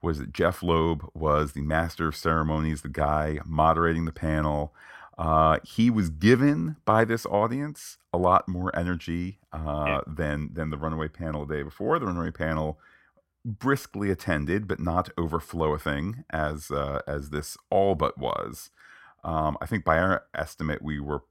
was that Jeff Loeb was the master of ceremonies, the guy moderating the panel. Uh, he was given by this audience a lot more energy uh, yeah. than than the Runaway panel the day before. The Runaway panel briskly attended but not overflow a thing as uh, as this all but was um, I think by our estimate we were